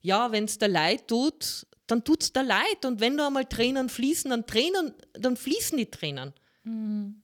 ja, wenn es dir leid tut, dann tut es leid und wenn da einmal tränen fließen dann tränen dann fließen die tränen. Mhm.